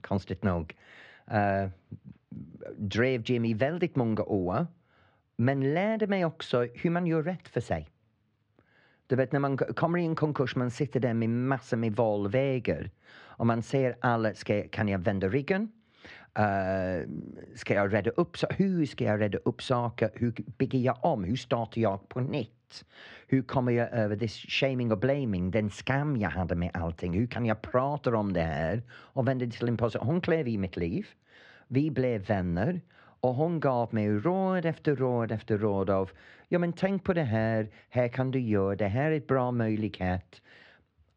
konstigt nog. Uh, drev Jim i väldigt många år, men lärde mig också hur man gör rätt för sig. Du vet, när man kommer i en konkurs, man sitter där med massor med valvägar och man ser alla kan jag vända ryggen? Uh, ska jag rädda upp, så- hur ska jag rädda upp saker? Hur bygger jag om? Hur startar jag på nytt? Hur kommer jag över this shaming och blaming, den skam jag hade med allting? Hur kan jag prata om det här? Och vände till en Hon klev in i mitt liv. Vi blev vänner. Och hon gav mig råd efter råd efter råd av Ja men tänk på det här. Här kan du göra det. Här är ett bra möjlighet.